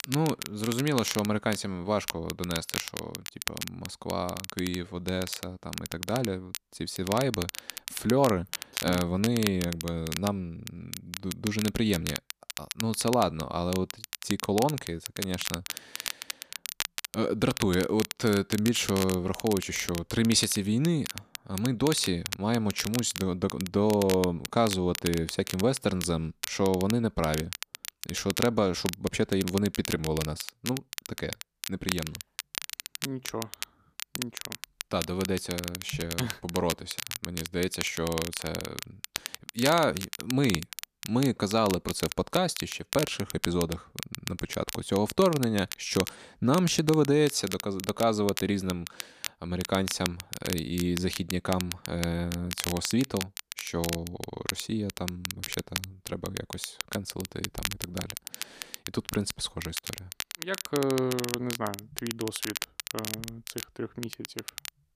Ну, зрозуміло, що американцям важко донести, що типу Москва, Київ, Одеса там і так далі, ці всі вайби, фльори, це... вони, якби нам дуже неприємні. Ну, це ладно, але от ці колонки, це, звісно, дратує. От тим більше враховуючи, що три місяці війни а ми досі маємо чомусь доказувати всяким вестернзам, що вони не праві. І що треба, щоб, взагалі, вони підтримували нас. Ну, таке, неприємно. Нічого, нічого. Та, доведеться ще поборотися. Мені здається, що це. Я. Ми. Ми казали про це в подкасті ще в перших епізодах на початку цього вторгнення. Що нам ще доведеться доказувати різним американцям і західнікам цього світу, що Росія там, взагалі, треба якось канцелити і так далі. І тут, в принципі, схожа історія. Як не знаю, твій досвід цих трьох місяців,